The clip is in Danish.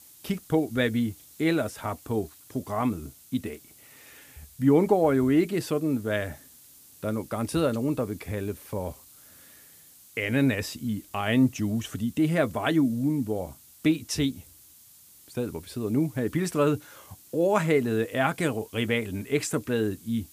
kigge på, hvad vi ellers har på programmet i dag. Vi undgår jo ikke sådan, hvad der er nogen, garanteret er nogen, der vil kalde for ananas i egen juice. Fordi det her var jo ugen, hvor BT, stedet hvor vi sidder nu her i Pilstredet, overhalede ekstra bladet i